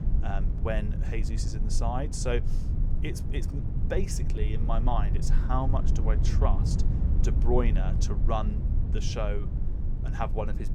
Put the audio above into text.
um, when Jesus is in the side. So it's it's basically in my mind. It's how much do I trust De Bruyne to run the show and have one of his